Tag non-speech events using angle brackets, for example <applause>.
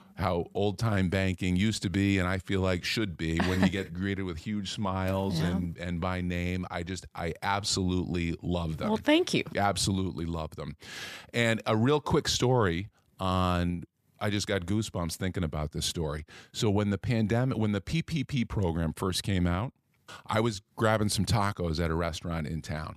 How old time banking used to be, and I feel like should be when you get <laughs> greeted with huge smiles yeah. and, and by name. I just, I absolutely love them. Well, thank you. Absolutely love them. And a real quick story on, I just got goosebumps thinking about this story. So when the pandemic, when the PPP program first came out, i was grabbing some tacos at a restaurant in town